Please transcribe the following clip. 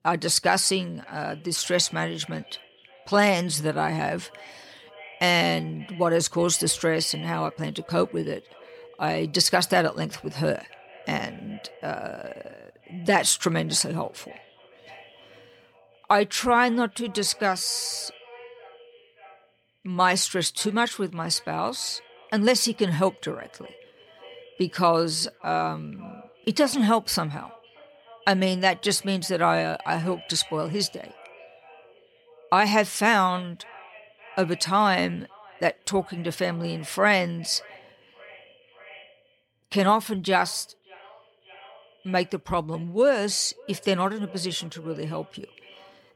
are discussing uh, the stress management plans that I have, and what has caused the stress and how I plan to cope with it. I discussed that at length with her and uh, that's tremendously helpful I try not to discuss my stress too much with my spouse unless he can help directly because um, it doesn't help somehow I mean that just means that I uh, I hope to spoil his day I have found over time that talking to family and friends can often just, Make the problem worse if they're not in a position to really help you,